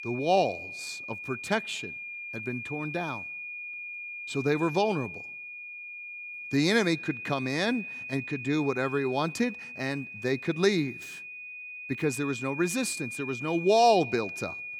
The walls of protection had been torn down. So they were vulnerable. The enemy could come in and could do whatever he wanted, and they could leave because there was no resistance. There was no wall built up.